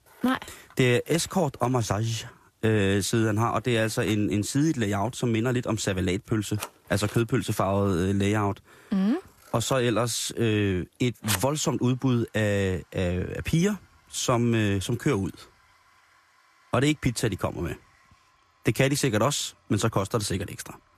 Nej. Det er Escort og massage øh, siden han har, og det er altså en, en side i et layout, som minder lidt om savalatpølse. altså kødpølsefarvet layout. Mm. Og så ellers øh, et voldsomt udbud af, af, af piger, som, øh, som, kører ud. Og det er ikke pizza, de kommer med. Det kan de sikkert også, men så koster det sikkert ekstra.